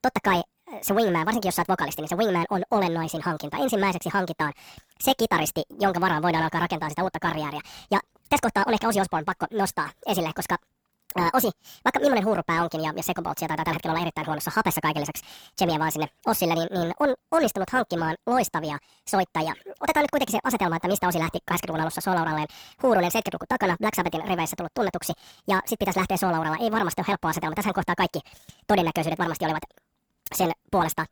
totta kai se wingman, varsinkin jos sä oot vokalisti, niin se wingman on olennaisin hankinta. Ensimmäiseksi hankitaan se kitaristi, jonka varaan voidaan alkaa rakentaa sitä uutta karjääriä. Ja tässä kohtaa on ehkä Osi Osborn pakko nostaa esille, koska ää, Osi, vaikka millainen huurupää onkin ja, ja sekobotsia taitaa tällä hetkellä olla erittäin huonossa hapessa kaiken lisäksi vaan sinne Ossille, niin, niin on onnistunut hankkimaan loistavia soittajia. Otetaan nyt kuitenkin se asetelma, että mistä osi lähti 80-luvun alussa solauralleen. Huurunen 70-luku takana, Black Sabbathin riveissä tullut tunnetuksi. Ja sit pitäisi lähteä soolauralla. Ei varmasti ole helppo asetelma. Tässähän kohtaa kaikki todennäköisyydet varmasti olivat sen puolesta,